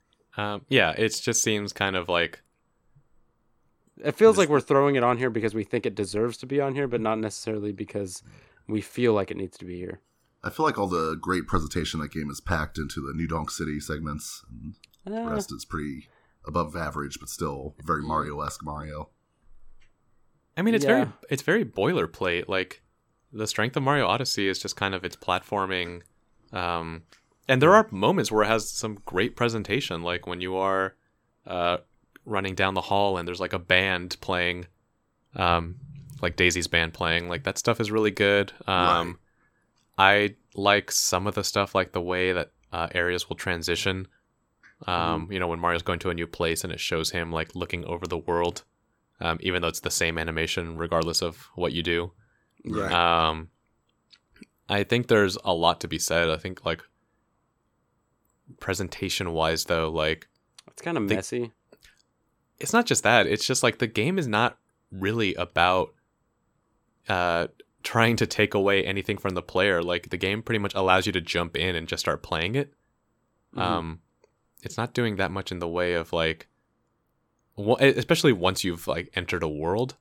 Um, yeah, it just seems kind of like. It feels like we're throwing it on here because we think it deserves to be on here but not necessarily because we feel like it needs to be here. I feel like all the great presentation that game is packed into the New Donk City segments. And uh, the rest is pretty above average but still very Mario-esque Mario. I mean it's yeah. very it's very boilerplate like the strength of Mario Odyssey is just kind of its platforming um and there are moments where it has some great presentation like when you are uh running down the hall and there's like a band playing um like daisy's band playing like that stuff is really good um wow. i like some of the stuff like the way that uh, areas will transition um mm-hmm. you know when mario's going to a new place and it shows him like looking over the world um even though it's the same animation regardless of what you do yeah. um i think there's a lot to be said i think like presentation wise though like it's kind of the- messy it's not just that. It's just like the game is not really about uh, trying to take away anything from the player. Like the game pretty much allows you to jump in and just start playing it. Mm-hmm. Um, it's not doing that much in the way of like, well, especially once you've like entered a world.